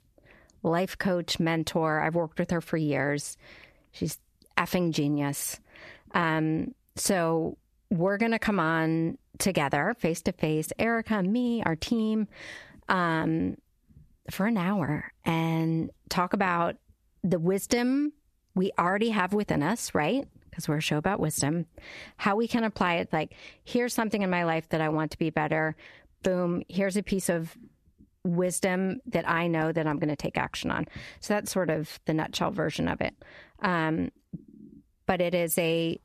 life coach mentor i've worked with her for years she's effing genius um, so we're going to come on together, face to face, Erica, me, our team, um, for an hour and talk about the wisdom we already have within us, right? Cause we're a show about wisdom, how we can apply it. Like, here's something in my life that I want to be better. Boom. Here's a piece of wisdom that I know that I'm going to take action on. So that's sort of the nutshell version of it. Um, but it is a